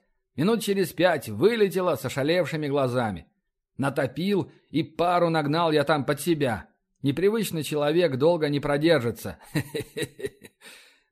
Минут через пять вылетела со шалевшими глазами. Натопил и пару нагнал я там под себя. Непривычный человек долго не продержится.